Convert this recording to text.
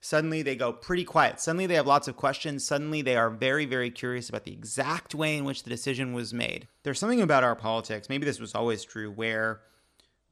suddenly they go pretty quiet suddenly they have lots of questions suddenly they are very very curious about the exact way in which the decision was made there's something about our politics maybe this was always true where uh,